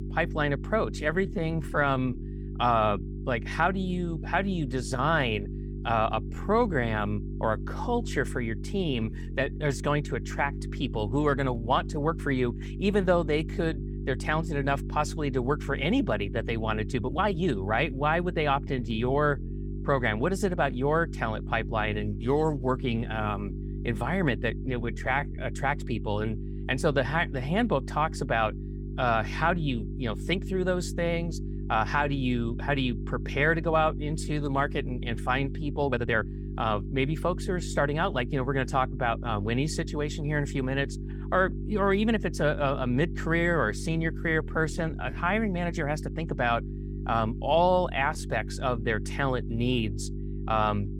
pipeline approach. Everything from uh, like how do you how do you design uh, a program or a culture for your team that is going to attract people who are going to want to work for you, even though they could they're talented enough possibly to work for anybody that they wanted to, but why you right? Why would they opt into your Program. What is it about your talent pipeline and your working um, environment that it would track attract people? And and so the ha- the handbook talks about uh, how do you you know think through those things. Uh, how do you how do you prepare to go out into the market and, and find people, whether they're uh, maybe folks who are starting out, like you know we're going to talk about uh, Winnie's situation here in a few minutes, or or even if it's a, a, a mid career or a senior career person, a hiring manager has to think about. Um, all aspects of their talent needs, um